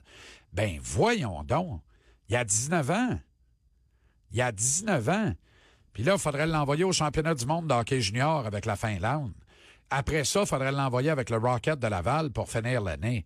Ben voyons donc, il y a 19 ans, il y a 19 ans, puis là, il faudrait l'envoyer au championnat du monde de hockey junior avec la Finlande. Après ça, il faudrait l'envoyer avec le Rocket de Laval pour finir l'année.